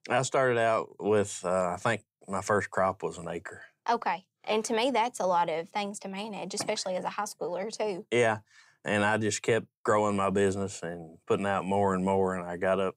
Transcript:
I started out with uh, I think my first crop was an acre. Okay. And to me, that's a lot of things to manage, especially as a high schooler, too. Yeah. And I just kept growing my business and putting out more and more. And I got up